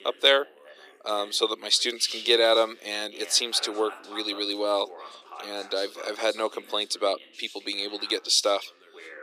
up there, um, so that my students can get at them, and it seems to work really, really well. And I've I've had no complaints about people being able to get the stuff.